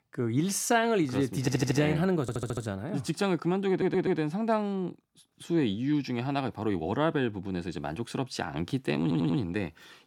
그 일상을 이제 그렇습니다. 디자인하는 거잖아요. 네. 이제 직장을 그만두게 된 상당수의 이유 중에 하나가 바로 이월라벨 부분에서 이제 만족스럽지 않기 때문인데